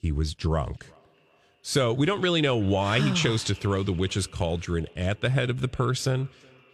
was drunk so we don't really know why oh. he chose to throw the witch's cauldron at the head of the person